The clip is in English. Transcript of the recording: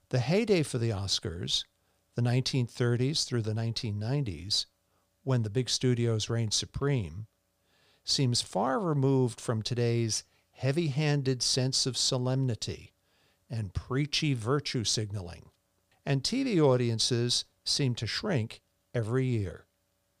The heyday for the Oscars, the 1930s through the 1990s, when the big studios reigned supreme, seems far removed from today's heavy-handed sense of solemnity and preachy virtue signaling, and TV audiences seem to shrink every year